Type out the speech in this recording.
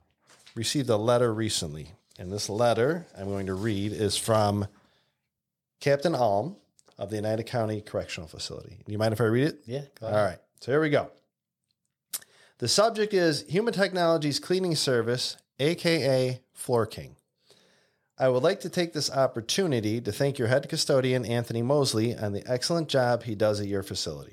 received a letter recently. And this letter I'm going to read is from Captain Alm of the United County Correctional Facility. Do you mind if I read it? Yeah, go all ahead. right. So here we go. The subject is Human Technologies Cleaning Service, aka Floor King. I would like to take this opportunity to thank your head custodian, Anthony Mosley, on the excellent job he does at your